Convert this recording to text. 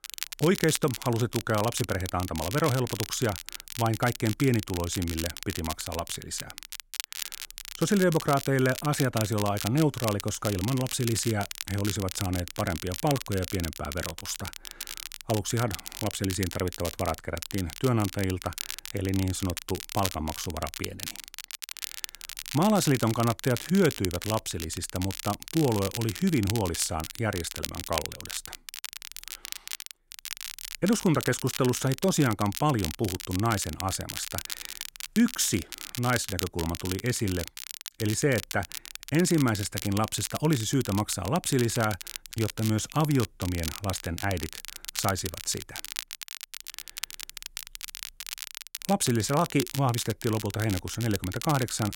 Oikeisto halusi tukea lapsiperheitä antamalla verohelpotuksia, vain kaikkein pienituloisimmille piti maksaa lapsilisää. Sosiaalidemokraateille asia taisi olla aika neutraali, koska ilman lapsilisiä he olisivat saaneet parempia palkkoja ja pienempää verotusta. Aluksihan lapsilisiin tarvittavat varat kerättiin työnantajilta, eli niin sanottu palkanmaksuvara pieneni. Maalaisliiton kannattajat hyötyivät lapsilisistä, mutta puolue oli hyvin huolissaan järjestelmän kalleudesta. Eduskuntakeskustelussa ei tosiaankaan paljon puhuttu naisen asemasta. Yksi naisnäkökulma tuli esille – Eli se, että ensimmäisestäkin lapsesta olisi syytä maksaa lapsilisää, jotta myös aviottomien lasten äidit saisivat sitä. Lapsilisä laki vahvistettiin lopulta heinäkuussa 1948